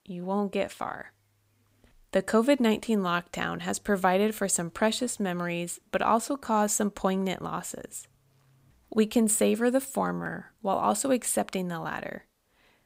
you won't get far. The COVID 19 lockdown has provided for some precious memories, but also caused some poignant losses. We can savor the former while also accepting the latter.